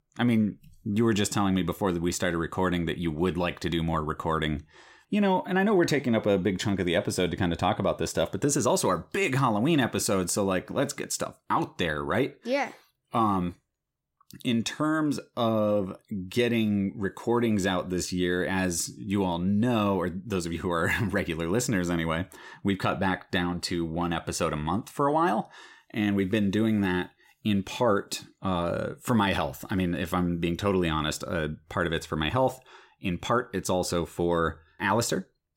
i mean you were just telling me before that we started recording that you would like to do more recording you know, and I know we're taking up a big chunk of the episode to kind of talk about this stuff, but this is also our big Halloween episode, so like, let's get stuff out there, right? Yeah. Um, in terms of getting recordings out this year, as you all know, or those of you who are regular listeners, anyway, we've cut back down to one episode a month for a while, and we've been doing that in part uh, for my health. I mean, if I'm being totally honest, a uh, part of it's for my health. In part, it's also for Alistair,